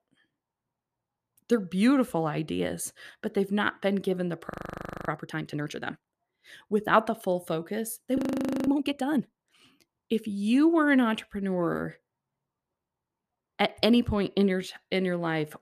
They're beautiful ideas, but they've not been given the proper time to nurture them. Without the full focus, they won't get done. If you were an entrepreneur at any point in your in your life